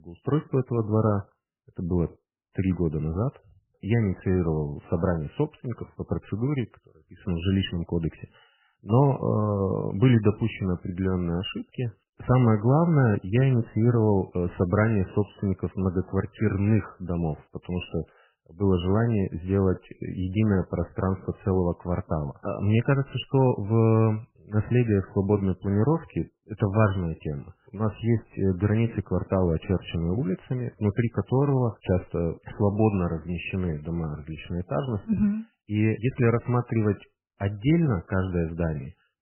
этого двора. Это было три года назад. Я инициировал собрание собственников по процедуре, которая описана в жилищном кодексе но э, были допущены определенные ошибки. Самое главное, я инициировал собрание собственников многоквартирных домов, потому что было желание сделать единое пространство целого квартала. Мне кажется, что в наследиях свободной планировки это важная тема. У нас есть границы квартала, очерченные улицами, внутри которого часто свободно размещены дома различной этажности, mm-hmm. и если рассматривать отдельно каждое здание,